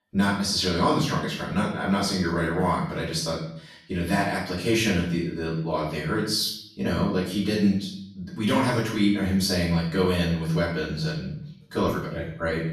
not necessarily on the strongest ground. Not, I'm not saying you're right or wrong, but I just thought, you know, that application of the the law there. It's you know, like he didn't. We don't have a tweet or him saying like go in with weapons and. Kill everybody, right. right?